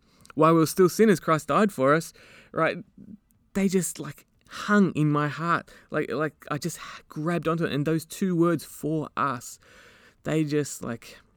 while we we're still sinners, Christ died for us. Right? They just like hung in my heart. Like like I just grabbed onto it. And those two words, "for us," they just like